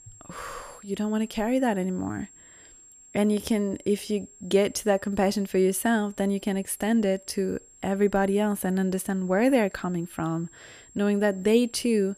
oh, you don't want to carry that anymore. And you can if you get to that compassion for yourself, then you can extend it to everybody else and understand where they're coming from, knowing that they too